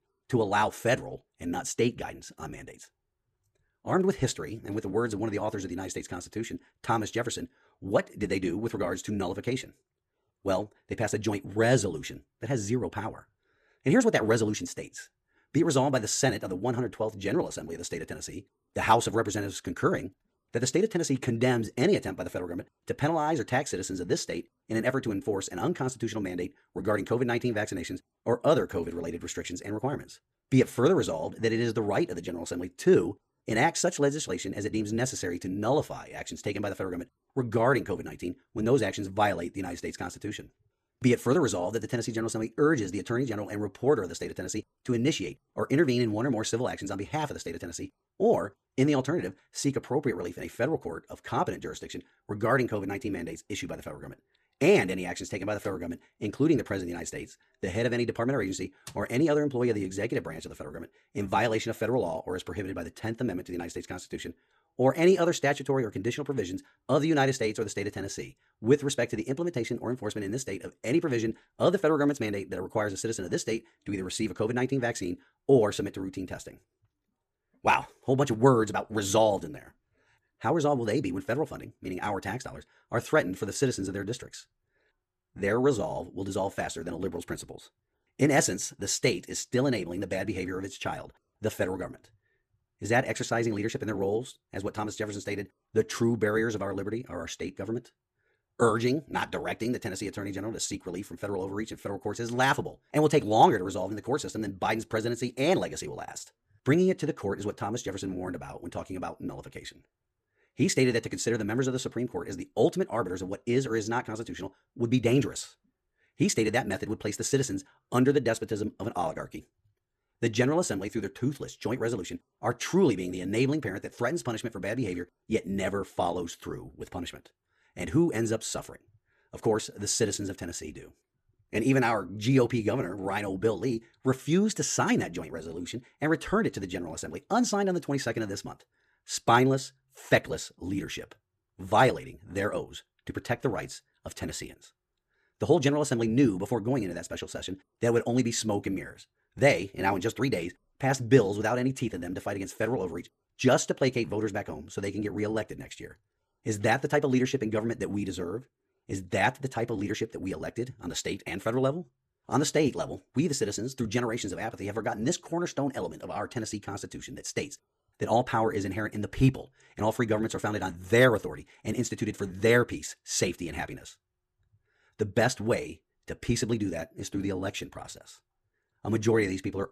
to allow federal and not state guidance on mandates. Armed with history and with the words of one of the authors of the United States Constitution, Thomas Jefferson, what did they do with regards to nullification? Well, they passed a joint resolution that has zero power. And here's what that resolution states Be it resolved by the Senate of the 112th General Assembly of the state of Tennessee, the House of Representatives concurring, that the state of Tennessee condemns any attempt by the federal government to penalize or tax citizens of this state in an effort to enforce an unconstitutional mandate. Regarding COVID 19 vaccinations or other COVID related restrictions and requirements. Be it further resolved that it is the right of the General Assembly to enact such legislation as it deems necessary to nullify actions taken by the federal government regarding COVID 19 when those actions violate the United States Constitution. Be it further resolved that the Tennessee General Assembly urges the Attorney General and Reporter of the State of Tennessee to initiate. Or intervene in one or more civil actions on behalf of the state of Tennessee, or, in the alternative, seek appropriate relief in a federal court of competent jurisdiction regarding COVID 19 mandates issued by the federal government, and any actions taken by the federal government, including the President of the United States, the head of any department or agency, or any other employee of the executive branch of the federal government, in violation of federal law or as prohibited by the 10th Amendment to the United States Constitution or any other statutory or conditional provisions of the united states or the state of tennessee with respect to the implementation or enforcement in this state of any provision of the federal government's mandate that it requires a citizen of this state to either receive a covid-19 vaccine or submit to routine testing. wow. whole bunch of words about resolved in there. how resolved will they be when federal funding, meaning our tax dollars, are threatened for the citizens of their districts? Their resolve will dissolve faster than a liberal's principles. In essence, the state is still enabling the bad behavior of its child, the federal government. Is that exercising leadership in their roles, as what Thomas Jefferson stated the true barriers of our liberty are our state government? Urging, not directing, the Tennessee Attorney General to seek relief from federal overreach in federal courts is laughable and will take longer to resolve in the court system than Biden's presidency and legacy will last. Bringing it to the court is what Thomas Jefferson warned about when talking about nullification. He stated that to consider the members of the Supreme Court as the ultimate arbiters of what is or is not constitutional would be dangerous. He stated that method would place the citizens under the despotism of an oligarchy. The General Assembly through their toothless joint resolution are truly being the enabling parent that threatens punishment for bad behavior, yet never follows through with punishment. And who ends up suffering? Of course, the citizens of Tennessee do. And even our GOP governor, Rhino Bill Lee, refused to sign that joint resolution and returned it to the General Assembly unsigned on the 22nd of this month. Spineless, feckless leadership. Violating their oaths to protect the rights of Tennesseans. The whole General Assembly knew before going into that special session that it would only be smoke and mirrors. They, and now in just three days, passed bills without any teeth in them to fight against federal overreach just to placate voters back home so they can get reelected next year. Is that the type of leadership and government that we deserve? Is that the type of leadership that we elected on the state and federal level? On the state level, we the citizens, through generations of apathy, have forgotten this cornerstone element of our Tennessee Constitution that states that all power is inherent in the people and all free governments are founded on their authority and instituted for their peace, safety, and happiness. The best way to peaceably do that is through the election process. A majority of these people are